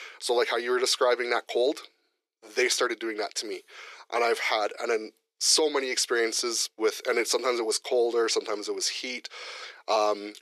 so. Like how you were describing that cold, they started doing that to me, and I've had and in so many experiences with. And it sometimes it was colder, sometimes it was heat. Um,